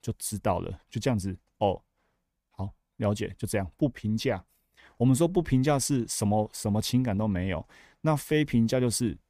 就知道了，就这样子哦。好，了解，就这样，不评价。我们说不评价是什么？什么情感都没有。那非评价就是